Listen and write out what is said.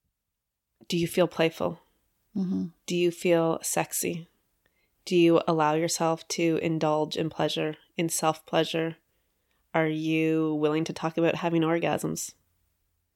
do you feel playful? Mm-hmm. Do you feel sexy? Do you allow yourself to indulge in pleasure in self-pleasure? Are you willing to talk about having orgasms?